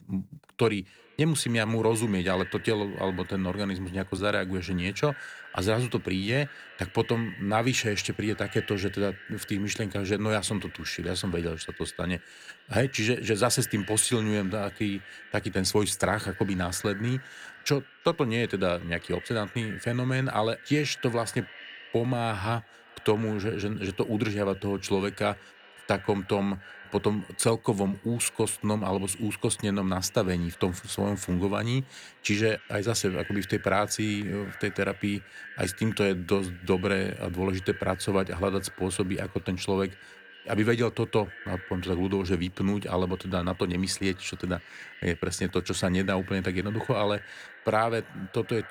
ktorý nemusím ja mu rozumieť, ale to telo alebo ten organizmus nejako zareaguje, že niečo a zrazu to príde, tak potom navyše ešte príde takéto, že teda v tých myšlenkách, že no ja som to tušil, ja som vedel, že sa to stane. Hej, čiže že zase s tým posilňujem taký, taký ten svoj strach akoby následný, čo toto nie je teda nejaký obsedantný fenomén, ale tiež to vlastne pomáha k tomu, že, že, že to udržiava toho človeka v takom tom potom celkovom úzkostnom alebo úzkostnenom nastavení v tom svojom fungovaní. Čiže aj zase akoby v tej práci, v tej terapii, aj s týmto je dosť dobre a dôležité pracovať a hľadať spôsoby, ako ten človek aby vedel toto, poviem to tak ľudovo, že vypnúť alebo teda na to nemyslieť, čo teda je presne to, čo sa nedá úplne tak jednoducho, ale práve toto je